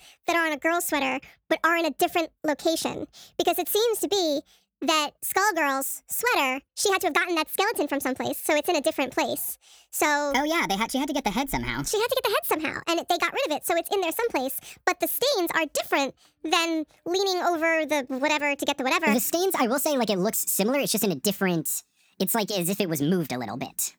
that are on a girl's sweater, but are in a different location. Because it seems to be that Skullgirl's sweater, she had to have gotten that skeleton from someplace, so it's in a different place. So. Oh yeah, they had. She had to get the head somehow. She had to get the head somehow, and they got rid of it. So it's in there someplace, but the stains are different than leaning over the whatever to get the whatever. The stains, I will say, like it looks similar. It's just in a different. It's like as if it was moved a little bit.